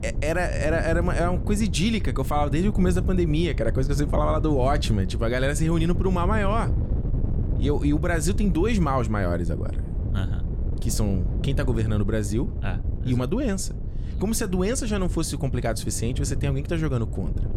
Era era, era, uma, era uma coisa idílica que eu falava desde o começo da pandemia, que era a coisa que eu sempre falava lá do ótimo Tipo, a galera se reunindo por um mal maior. E, eu, e o Brasil tem dois maus maiores agora. Uhum. Que são quem tá governando o Brasil é, e uma doença. Como se a doença já não fosse complicada o suficiente, você tem alguém que está jogando contra.